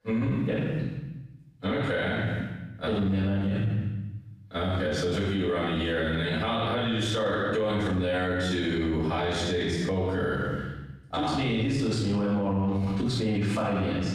yep okay 10, oh. 11, yeah. okay so it took you around a year and then how, how did you start going from there to high stakes poker Took oh. me. This took me way more long. It Took me five years.